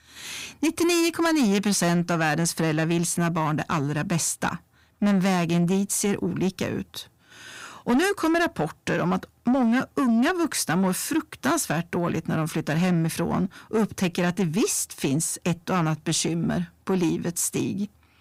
99,9 procent av världens föräldrar vill sina barn det allra bästa. Men vägen dit ser olika ut. Och Nu kommer rapporter om att många unga vuxna mår fruktansvärt dåligt när de flyttar hemifrån och upptäcker att det visst finns ett och annat bekymmer på livets stig.